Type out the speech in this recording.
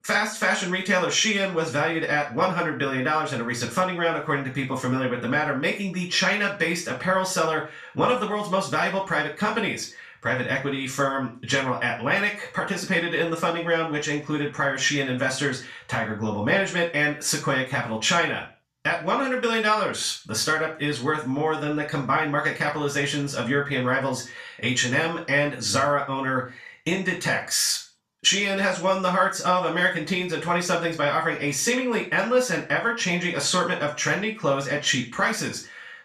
Fast fashion retailer Shein was valued at $100 billion in a recent funding round, according to people familiar with the matter, making the China-based apparel seller one of the world's most valuable private companies. Private equity firm General Atlantic participated in the funding round, which included prior Shein investors Tiger Global Management and Sequoia Capital China. At $100 billion, the startup is worth more than the combined market capitalizations of European rivals H&M and Zara owner Inditex. Shein has won the hearts of American teens and 20-somethings by offering a seemingly endless and ever-changing assortment of trendy clothes at cheap prices.